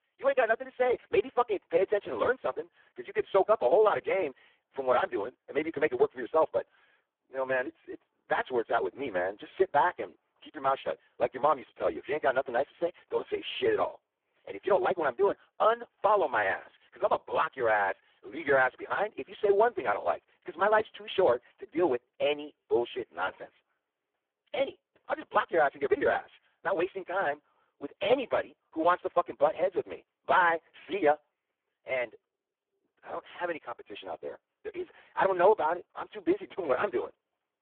You ain't got nothing to say. Maybe fucking pay attention and learn something cuz you could soak up a whole lot of game from what i'm doing and maybe you can make it work for yourself but you know man it's it's that's where it's at with me man just sit back and keep your mouth shut like your mom used to tell you if you ain't got nothing nice to say don't say shit at all and if you don't like what i'm doing unfollow my ass cuz i'm gonna block your ass leave your ass behind if you say one thing i don't like cuz my life's too short to deal with any bullshit nonsense any. I'll just block your ass and get rid of your ass. Not wasting time with anybody who wants to fucking butt heads with me. Bye. See ya. And I don't have any competition out there. There is, I don't know about it. I'm too busy doing what I'm doing.